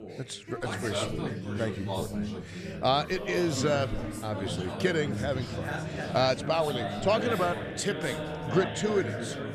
that's, that's very sweet thank you courtney uh, it is uh, obviously kidding having fun uh, it's bowerly talking about tipping gratuities